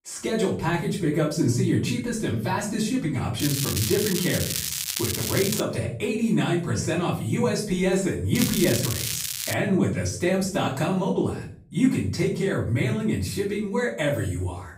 Schedule package pickups and see your cheapest and fastest shipping options from different carriers. With rates up to 89% off USPS and UPS rates. And with the Stamps.com mobile app, you can take care of mailing and shipping wherever you are.